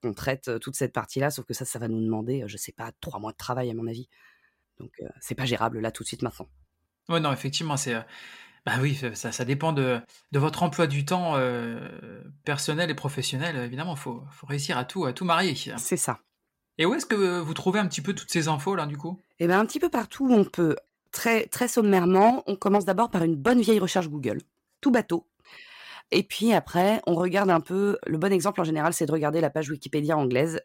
traite toute cette partie-là, sauf que ça, ça va nous demander, je sais pas, trois mois de travail, à mon avis. Donc, euh, c'est pas gérable, là, tout de suite, maintenant. Oui, non, effectivement, c'est. Euh, bah oui, ça, ça dépend de, de votre emploi du temps euh, personnel et professionnel, évidemment, il faut, faut réussir à tout à tout marier. C'est ça. Et où est-ce que vous trouvez un petit peu toutes ces infos, là, du coup Eh bien, un petit peu partout où on peut... Très, très sommairement, on commence d'abord par une bonne vieille recherche Google, tout bateau. Et puis après, on regarde un peu, le bon exemple en général, c'est de regarder la page Wikipédia anglaise